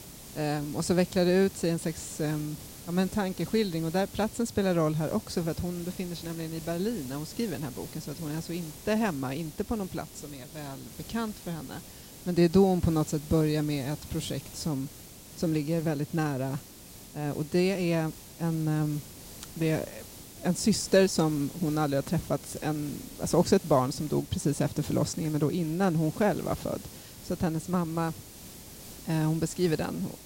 och så väcklar det ut sig en slags ja, tankeskildring och där platsen spelar roll här också för att hon befinner sig nämligen i Berlin när hon skriver den här boken så att hon är alltså inte hemma, inte på någon plats som är välbekant för henne. Men det är då hon på något sätt börjar med ett projekt som, som ligger väldigt nära och det är en det är, en syster som hon aldrig har träffat, alltså också ett barn som dog precis efter förlossningen men då innan hon själv var född. Så att hennes mamma, eh, hon beskriver den,